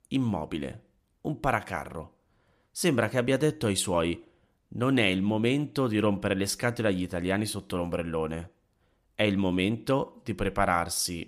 immobile, un paracarro. Sembra che abbia detto ai suoi Non è il momento di rompere le scatole agli italiani sotto l'ombrellone. È il momento di prepararsi